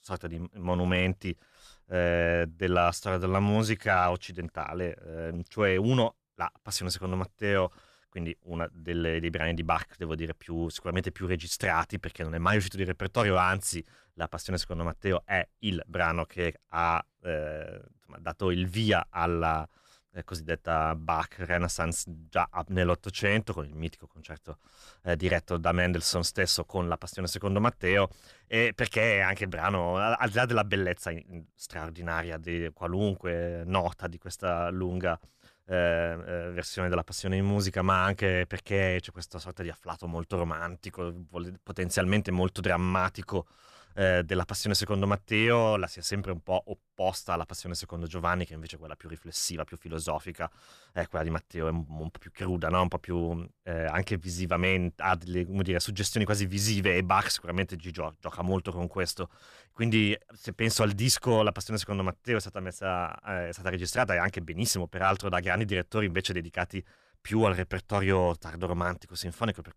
sorta di monumenti eh, della storia della musica occidentale. Eh, cioè, uno, La Passione secondo Matteo, quindi uno dei brani di Bach, devo dire, più, sicuramente più registrati, perché non è mai uscito di repertorio. Anzi, La Passione secondo Matteo è il brano che ha eh, dato il via alla cosiddetta Bach Renaissance già nell'Ottocento con il mitico concerto eh, diretto da Mendelssohn stesso con la Passione secondo Matteo e perché anche il brano al di al- là della bellezza in- straordinaria di qualunque nota di questa lunga eh, versione della Passione in musica ma anche perché c'è questa sorta di afflato molto romantico potenzialmente molto drammatico eh, della Passione secondo Matteo la si è sempre un po' opp- la passione secondo Giovanni, che è invece è quella più riflessiva, più filosofica, è eh, quella di Matteo, è un po' più cruda, no? un po' più eh, anche visivamente, ha delle come dire, suggestioni quasi visive e Bach sicuramente gio- gioca molto con questo. Quindi, se penso al disco, La passione secondo Matteo è stata messa, eh, è stata registrata e anche benissimo, peraltro, da grandi direttori invece dedicati più al repertorio tardo-romantico tardoromantico, sinfonico, per